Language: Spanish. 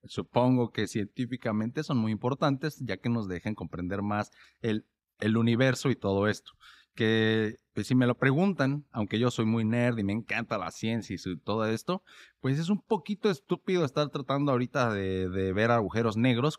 supongo que científicamente son muy importantes, ya que nos dejen comprender más el, el universo y todo esto. Que, pues si me lo preguntan, aunque yo soy muy nerd y me encanta la ciencia y todo esto, pues es un poquito estúpido estar tratando ahorita de, de ver agujeros negros